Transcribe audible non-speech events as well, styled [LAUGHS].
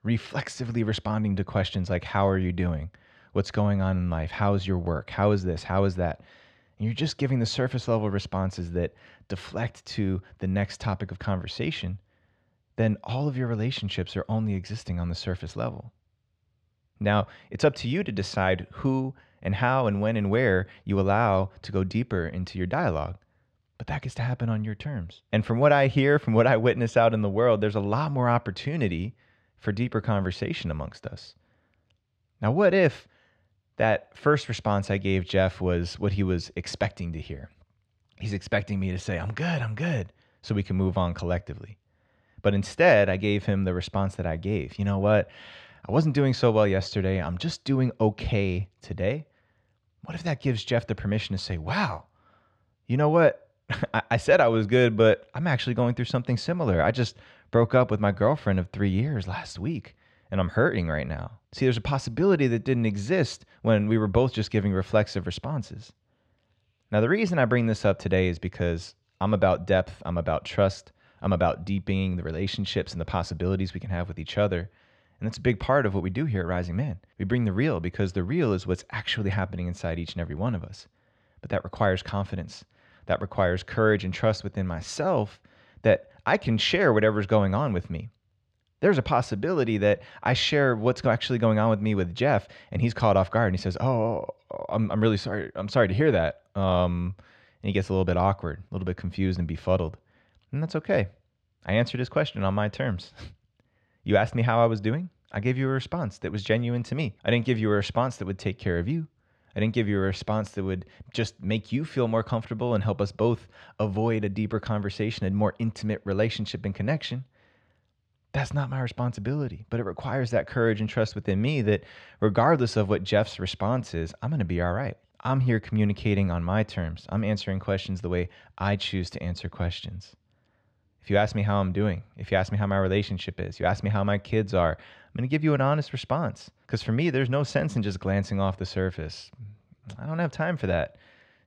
Reflexively responding to questions like, How are you doing? What's going on in life? How is your work? How is this? How is that? And you're just giving the surface level responses that deflect to the next topic of conversation, then all of your relationships are only existing on the surface level. Now, it's up to you to decide who and how and when and where you allow to go deeper into your dialogue, but that gets to happen on your terms. And from what I hear, from what I witness out in the world, there's a lot more opportunity. For deeper conversation amongst us. Now, what if that first response I gave Jeff was what he was expecting to hear? He's expecting me to say, I'm good, I'm good, so we can move on collectively. But instead, I gave him the response that I gave you know what? I wasn't doing so well yesterday. I'm just doing okay today. What if that gives Jeff the permission to say, wow, you know what? I said I was good, but I'm actually going through something similar. I just broke up with my girlfriend of three years last week, and I'm hurting right now. See, there's a possibility that didn't exist when we were both just giving reflexive responses. Now, the reason I bring this up today is because I'm about depth, I'm about trust, I'm about deepening the relationships and the possibilities we can have with each other. And that's a big part of what we do here at Rising Man. We bring the real because the real is what's actually happening inside each and every one of us. But that requires confidence. That requires courage and trust within myself that I can share whatever's going on with me. There's a possibility that I share what's actually going on with me with Jeff, and he's caught off guard and he says, Oh, I'm, I'm really sorry. I'm sorry to hear that. Um, and he gets a little bit awkward, a little bit confused and befuddled. And that's okay. I answered his question on my terms. [LAUGHS] you asked me how I was doing, I gave you a response that was genuine to me. I didn't give you a response that would take care of you. I didn't give you a response that would just make you feel more comfortable and help us both avoid a deeper conversation and more intimate relationship and connection. That's not my responsibility, but it requires that courage and trust within me that regardless of what Jeff's response is, I'm going to be all right. I'm here communicating on my terms. I'm answering questions the way I choose to answer questions. If you ask me how I'm doing, if you ask me how my relationship is, you ask me how my kids are, I'm gonna give you an honest response. Because for me, there's no sense in just glancing off the surface. I don't have time for that.